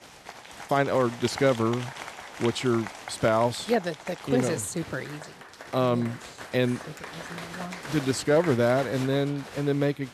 find or discover what your spouse. Yeah, the, the quiz you know, is super easy um it's and super easy online to discover that and then and then make a